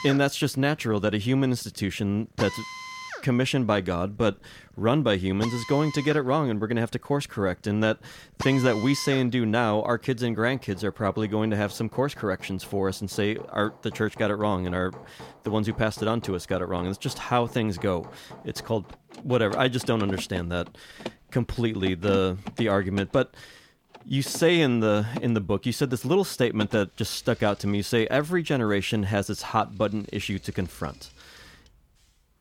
and that's just natural that a human institution that's commissioned by God but run by humans is going to get it wrong and we're going to have to course correct and that things that we say and do now our kids and grandkids are probably going to have some course corrections for us and say our, the church got it wrong and our the ones who passed it on to us got it wrong and it's just how things go it's called whatever i just don't understand that completely the the argument but you say in the in the book you said this little statement that just stuck out to me you say every generation has its hot button issue to confront